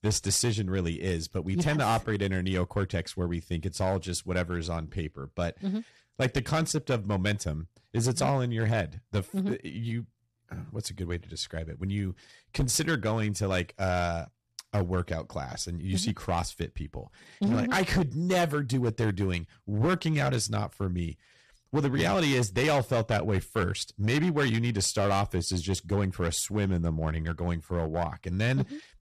this decision really is. But we yes. tend to operate in our neocortex where we think it's all just whatever is on paper. But mm-hmm. like the concept of momentum is it's mm-hmm. all in your head. The, mm-hmm. the you, what's a good way to describe it? When you consider going to like a, a workout class and you mm-hmm. see CrossFit people, mm-hmm. you're like, I could never do what they're doing. Working out is not for me. Well, the reality is, they all felt that way first. Maybe where you need to start off is just going for a swim in the morning or going for a walk. And then